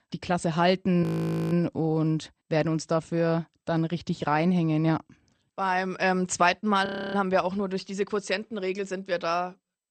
Die Klasse halten und werden uns dafür dann richtig reinhängen. Ja. Beim ähm, zweiten Mal haben wir auch nur durch diese Quotientenregel sind wir da